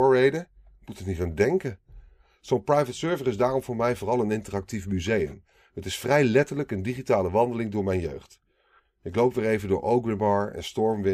raiden? Ik moet er niet aan denken. Zo'n private server is daarom voor mij vooral een interactief museum. Het is vrij letterlijk een digitale wandeling door mijn jeugd. Ik loop weer even door Ogrebar en